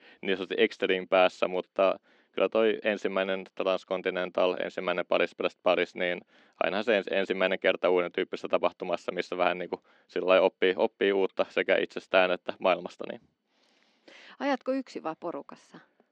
niin sanotusti extreme päässä, mutta kyllä toi ensimmäinen Transcontinental, ensimmäinen paris paris, paris niin ainahan se ensimmäinen kerta uuden tyyppisessä tapahtumassa, missä vähän niin kuin sillä oppii, oppii uutta sekä itsestään että maailmasta. Ajatko yksin vai porukassa?